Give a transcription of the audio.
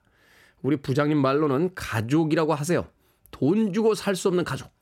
우리 부장님 말로는 가족이라고 하세요. 돈 주고 살수 없는 가족.